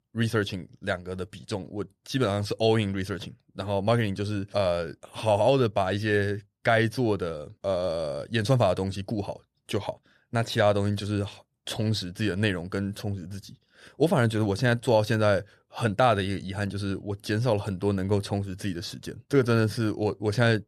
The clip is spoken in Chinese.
researching 两个的比重，我基本上是 all in researching，然后 marketing 就是呃，好好的把一些该做的呃演算法的东西顾好就好，那其他东西就是充实自己的内容跟充实自己。我反而觉得我现在做到现在很大的一个遗憾就是，我减少了很多能够充实自己的时间，这个真的是我我现在